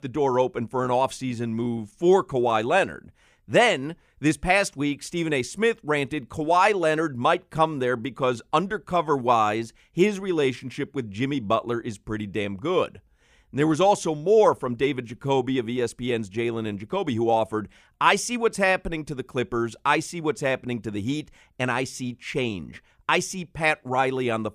the door open for an offseason move for Kawhi Leonard. Then, this past week, Stephen A. Smith ranted Kawhi Leonard might come there because, undercover wise, his relationship with Jimmy Butler is pretty damn good. There was also more from David Jacoby of ESPN's Jalen and Jacoby who offered, I see what's happening to the Clippers, I see what's happening to the Heat, and I see change. I see Pat Riley on the